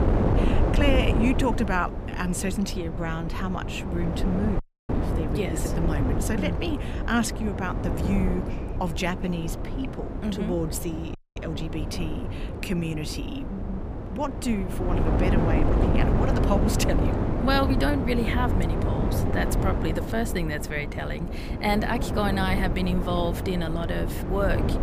Claire, you talked about uncertainty around how much room to move there really yes. is at the moment. So mm-hmm. let me ask you about the view. Of Japanese people mm-hmm. towards the LGBT community. What do, for want of a better way of looking at it, what do the polls tell you? Well, we don't really have many polls. That's probably the first thing that's very telling. And Akiko and I have been involved in a lot of work